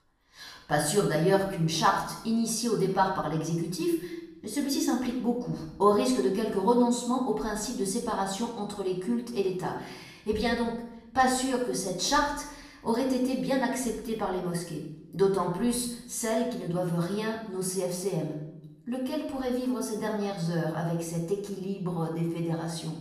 Pas sûr d'ailleurs qu'une charte initiée au départ par l'exécutif, celui-ci s'implique beaucoup, au risque de quelques renoncements au principe de séparation entre les cultes et l'État. Eh bien donc, pas sûr que cette charte aurait été bien acceptée par les mosquées d'autant plus celles qui ne doivent rien nos CFCM lequel pourrait vivre ces dernières heures avec cet équilibre des fédérations